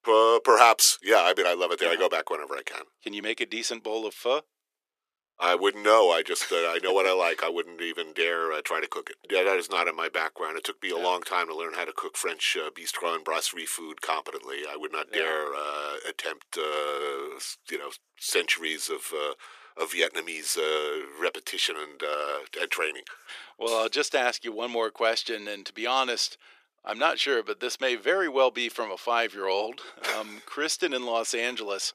P- perhaps. Yeah. I mean, I love it there. Yeah. I go back whenever I can. Can you make a decent bowl of pho? I wouldn't know. I just, uh, I know what I like. I wouldn't even dare uh, try to cook it. Yeah. That is not in my background. It took me a yeah. long time to learn how to cook French uh, bistro and brasserie food competently. I would not dare yeah. uh, attempt, uh, you know, centuries of, uh, of Vietnamese uh, repetition and, uh, and training. Well, I'll just ask you one more question. And to be honest, I'm not sure, but this may very well be from a five year old. Um, Kristen in Los Angeles